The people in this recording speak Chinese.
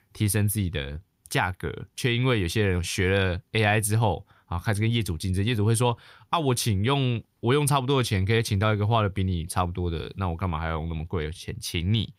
提升自己的价格，却因为有些人学了 AI 之后，啊，开始跟业主竞争，业主会说啊，我请用我用差不多的钱可以请到一个花的比你差不多的，那我干嘛还要用那么贵的钱请你？嗯